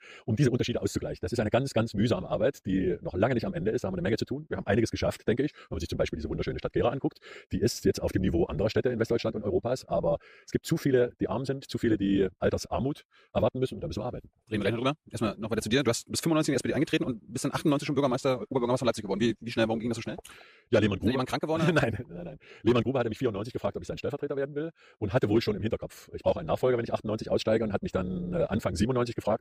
um diese Unterschiede auszugleichen. Das ist eine ganz, ganz mühsame Arbeit, die noch lange nicht am Ende ist. Da haben wir eine Menge zu tun. Wir haben einiges geschafft, denke ich, wenn man sich zum Beispiel diese wunderschöne Stadt Gera anguckt. Die ist jetzt auf dem Niveau anderer Städte in Westdeutschland und Europas, aber Es gibt zu viele, die arm sind, zu viele, die Altersarmut erwarten müssen und da müssen wir arbeiten. Reden wir gleich noch drüber. Erstmal noch weiter zu dir. Du hast bis 95 in die SPD eingetreten und bist dann 98 schon Bürgermeister, Oberbürgermeister von Leipzig geworden. Wie, wie schnell, warum ging das so schnell? Ja, Lehmann Gruber. Ja, jemand krank geworden? nein, nein, nein. Lehmann Gruber hatte mich 94 gefragt, ob ich sein Stellvertreter werden will und hatte wohl schon im Hinterkopf, ich brauche einen Nachfolger, wenn ich 98 aussteige und hat mich dann äh, Anfang 97